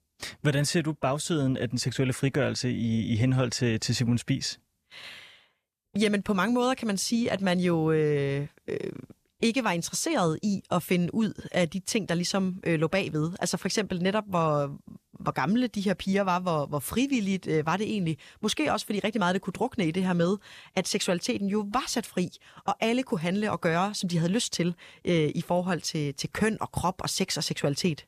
Hvordan ser du bagsiden af den seksuelle frigørelse i, i henhold til, til Simon spis? Jamen på mange måder kan man sige, at man jo øh, øh, ikke var interesseret i at finde ud af de ting, der ligesom, øh, lå bagved. Altså for eksempel netop, hvor hvor gamle de her piger var, hvor, hvor frivilligt øh, var det egentlig. Måske også fordi rigtig meget det kunne drukne i det her med, at seksualiteten jo var sat fri, og alle kunne handle og gøre, som de havde lyst til, øh, i forhold til, til køn og krop og sex og seksualitet.